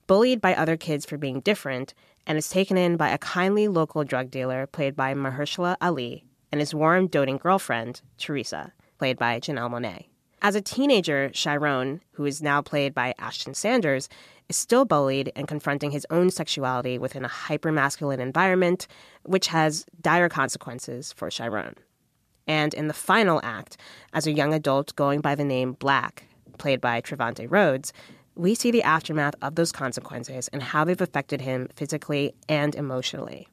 bullied by other kids for being different, and is taken in by a kindly local drug dealer, played by Mahershala Ali and his warm doting girlfriend teresa played by janelle monet as a teenager chiron who is now played by ashton sanders is still bullied and confronting his own sexuality within a hypermasculine environment which has dire consequences for chiron and in the final act as a young adult going by the name black played by Trevante rhodes we see the aftermath of those consequences and how they've affected him physically and emotionally